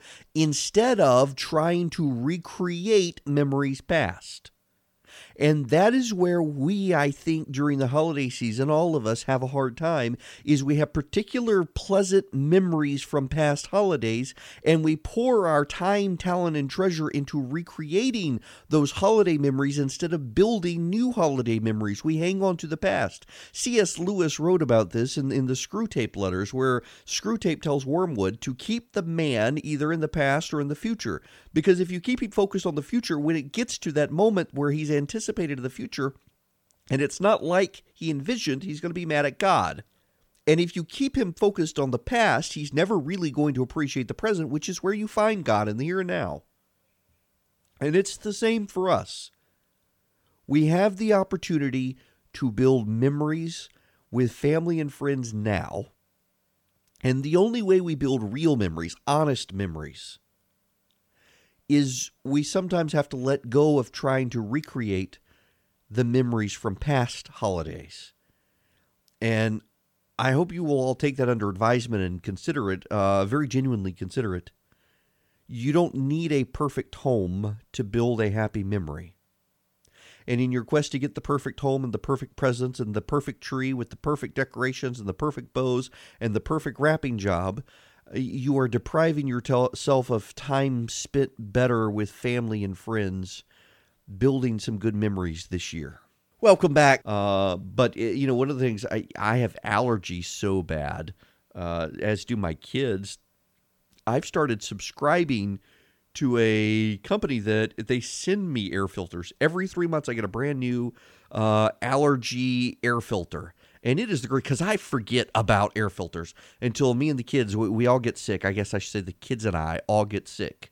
instead of trying to recreate memories past. And that is where we, I think, during the holiday season, all of us have a hard time, is we have particular pleasant memories from past holidays, and we pour our time, talent, and treasure into recreating those holiday memories instead of building new holiday memories. We hang on to the past. C.S. Lewis wrote about this in, in the Screw Tape letters, where Screwtape tells Wormwood to keep the man either in the past or in the future. Because if you keep him focused on the future, when it gets to that moment where he's anticipating. To the future, and it's not like he envisioned he's going to be mad at God. And if you keep him focused on the past, he's never really going to appreciate the present, which is where you find God in the here and now. And it's the same for us. We have the opportunity to build memories with family and friends now. And the only way we build real memories, honest memories, is we sometimes have to let go of trying to recreate the memories from past holidays, and I hope you will all take that under advisement and consider it uh, very genuinely. Consider it. You don't need a perfect home to build a happy memory. And in your quest to get the perfect home and the perfect presents and the perfect tree with the perfect decorations and the perfect bows and the perfect wrapping job. You are depriving yourself of time spent better with family and friends, building some good memories this year. Welcome back. Uh, but it, you know, one of the things I I have allergies so bad, uh, as do my kids. I've started subscribing to a company that they send me air filters every three months. I get a brand new uh, allergy air filter. And it is the great, because I forget about air filters until me and the kids, we, we all get sick. I guess I should say the kids and I all get sick.